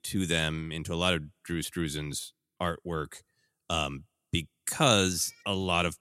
to them into a lot of Drew Struzan's artwork um, because a lot of